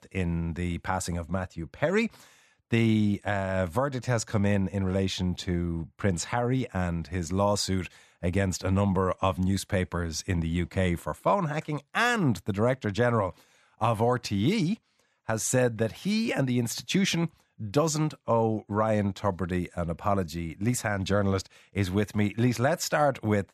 in the passing of Matthew Perry. The uh, verdict has come in in relation to Prince Harry and his lawsuit against a number of newspapers in the UK for phone hacking. And the director general of RTE has said that he and the institution doesn't owe Ryan Tuberty an apology. Lise Hand, journalist is with me. Lise, let's start with